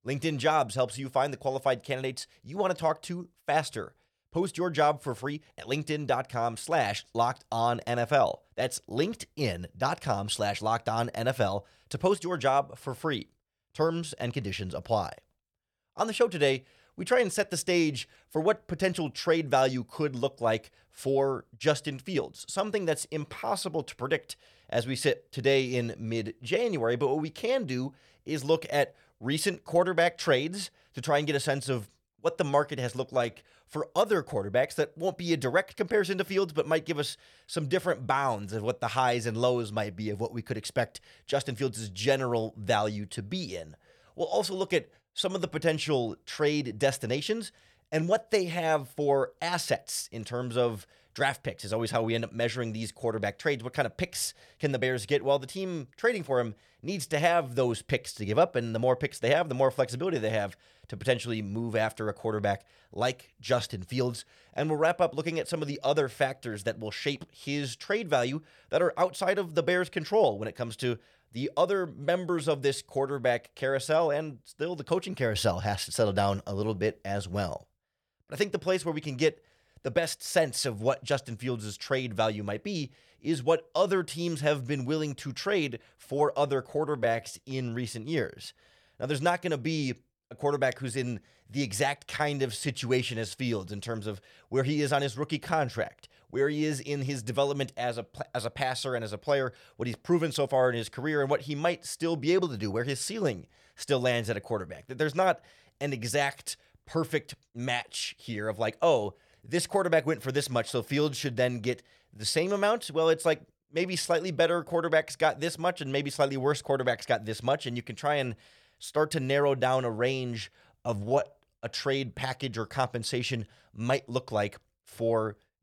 LinkedIn Jobs helps you find the qualified candidates you want to talk to faster. Post your job for free at LinkedIn.com slash locked on NFL. That's LinkedIn.com slash locked on NFL to post your job for free. Terms and conditions apply. On the show today, we try and set the stage for what potential trade value could look like for Justin Fields, something that's impossible to predict as we sit today in mid January. But what we can do is look at recent quarterback trades to try and get a sense of. What the market has looked like for other quarterbacks that won't be a direct comparison to Fields, but might give us some different bounds of what the highs and lows might be of what we could expect Justin Fields' general value to be in. We'll also look at some of the potential trade destinations. And what they have for assets in terms of draft picks is always how we end up measuring these quarterback trades. What kind of picks can the Bears get? Well, the team trading for him needs to have those picks to give up. And the more picks they have, the more flexibility they have to potentially move after a quarterback like Justin Fields. And we'll wrap up looking at some of the other factors that will shape his trade value that are outside of the Bears' control when it comes to the other members of this quarterback carousel. And still, the coaching carousel has to settle down a little bit as well. I think the place where we can get the best sense of what Justin Fields' trade value might be is what other teams have been willing to trade for other quarterbacks in recent years. Now, there's not going to be a quarterback who's in the exact kind of situation as Fields in terms of where he is on his rookie contract, where he is in his development as a as a passer and as a player, what he's proven so far in his career, and what he might still be able to do, where his ceiling still lands at a quarterback. That there's not an exact. Perfect match here of like, oh, this quarterback went for this much, so Fields should then get the same amount. Well, it's like maybe slightly better quarterbacks got this much and maybe slightly worse quarterbacks got this much. And you can try and start to narrow down a range of what a trade package or compensation might look like for